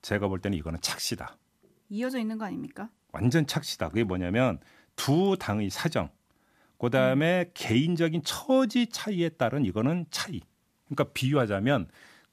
제가 볼 때는 이거는 착시다. 이어져 있는 거 아닙니까? 완전 착시다. 그게 뭐냐면 두 당의 사정, 그다음에 음. 개인적인 처지 차이에 따른 이거는 차이. 그러니까 비유하자면.